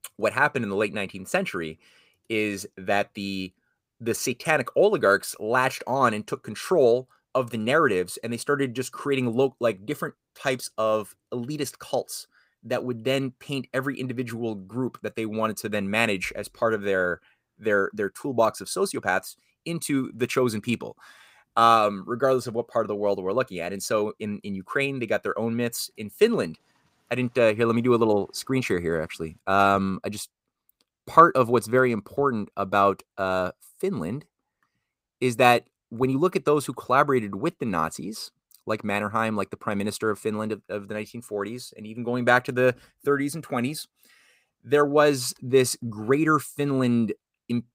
what happened in the late nineteenth century is that the the satanic oligarchs latched on and took control of the narratives, and they started just creating lo- like different types of elitist cults that would then paint every individual group that they wanted to then manage as part of their their their toolbox of sociopaths into the chosen people, um, regardless of what part of the world we're looking at. And so, in in Ukraine, they got their own myths. In Finland, I didn't uh, here. Let me do a little screen share here, actually. Um, I just. Part of what's very important about uh, Finland is that when you look at those who collaborated with the Nazis, like Mannerheim, like the prime minister of Finland of, of the 1940s, and even going back to the 30s and 20s, there was this greater Finland